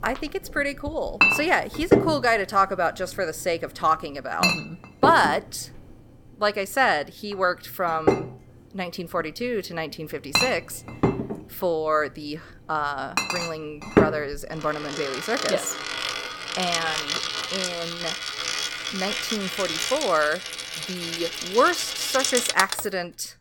I think it's pretty cool. So yeah, he's a cool guy to talk about just for the sake of talking about. Mm-hmm. But like I said, he worked from 1942 to 1956 for the uh Ringling Brothers and Barnum and & Bailey Circus. Yes. And in 1944, the worst circus accident